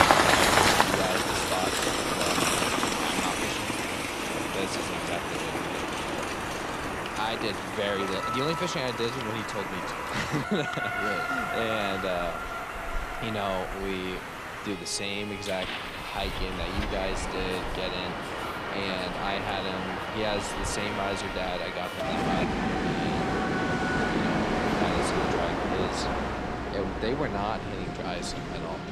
when i've taken you out to spots where i'm like i'm not fishing yep this is exactly what we did where i did very little the only fishing i did when he told me to really and uh You know, we do the same exact hike in that you guys did, get in. And I had him, he has the same rod as your dad. I got him that rod. And, you know, we had a single dry on his. They were not hitting dry, so at all.